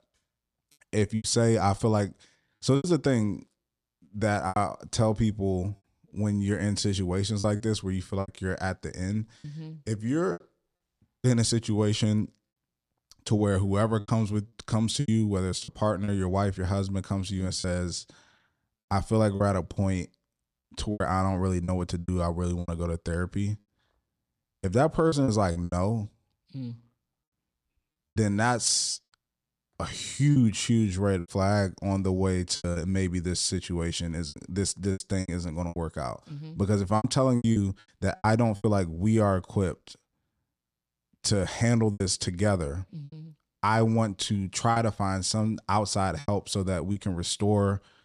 if you say i feel like so there's a thing that i tell people when you're in situations like this where you feel like you're at the end mm-hmm. if you're in a situation to where whoever comes with comes to you whether it's a partner your wife your husband comes to you and says i feel like we're at a point to where i don't really know what to do i really want to go to therapy if that person is like no mm. then that's a huge huge red flag on the way to maybe this situation isn't this this thing isn't going to work out mm-hmm. because if i'm telling you that i don't feel like we are equipped to handle this together mm-hmm. i want to try to find some outside help so that we can restore